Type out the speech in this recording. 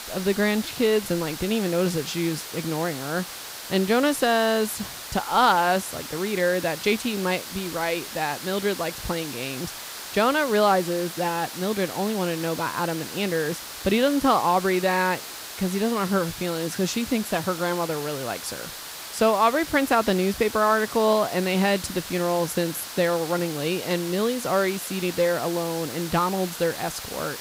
of the grandkids and like didn't even notice that she was ignoring her. And Jonah says to us like the reader that JT might be right that Mildred likes playing games. Jonah realizes that Mildred only wanted to know about Adam and Anders, but he doesn't tell Aubrey that cuz he doesn't want to hurt her feelings cuz she thinks that her grandmother really likes her. So Aubrey prints out the newspaper article, and they head to the funeral since they're running late. And Millie's already seated there alone, and Donald's their escort.